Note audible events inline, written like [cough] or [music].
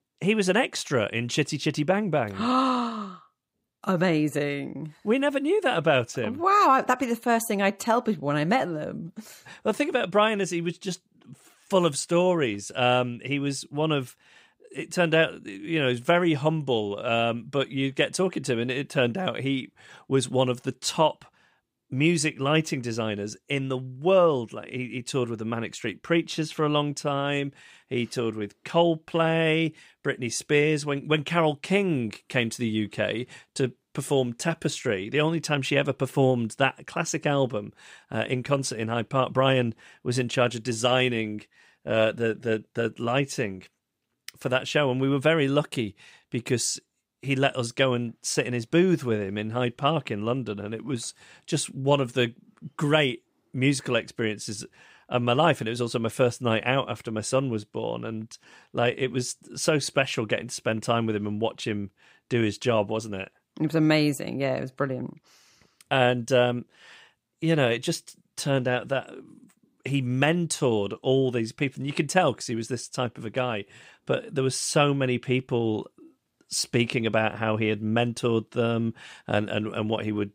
he was an extra in chitty chitty bang bang [gasps] amazing we never knew that about him wow that'd be the first thing i'd tell people when i met them well, the thing about brian is he was just full of stories um, he was one of it turned out you know he's very humble um, but you get talking to him and it turned out he was one of the top Music lighting designers in the world. Like he, he, toured with the Manic Street Preachers for a long time. He toured with Coldplay, Britney Spears. When when Carol King came to the UK to perform Tapestry, the only time she ever performed that classic album uh, in concert in Hyde Park, Brian was in charge of designing uh, the the the lighting for that show. And we were very lucky because he let us go and sit in his booth with him in hyde park in london and it was just one of the great musical experiences of my life and it was also my first night out after my son was born and like it was so special getting to spend time with him and watch him do his job wasn't it it was amazing yeah it was brilliant and um, you know it just turned out that he mentored all these people and you can tell because he was this type of a guy but there were so many people speaking about how he had mentored them and, and and what he would